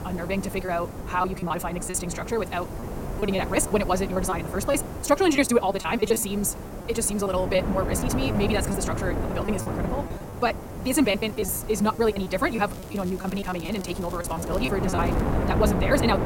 unnerving to figure out how you can modify an existing structure without putting it at risk when it wasn't your design in the first place. Structural engineers do it all the time. It just seems it just seems a little bit more risky to me. Maybe that's cuz the structure of a building is more critical. But this embankment is is not really any different. You have you know a new company coming in and taking over responsibility for a design that wasn't theirs. And now,